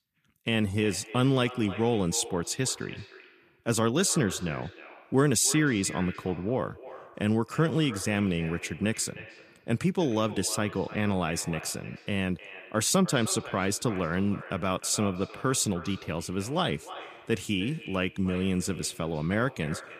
and his unlikely role in sports history. As our listeners know, we're in a series on the Cold War and we're currently examining Richard Nixon and people love to psychoanalyze Nixon and are sometimes surprised to learn about some of the personal details of his life that he like millions of his fellow Americans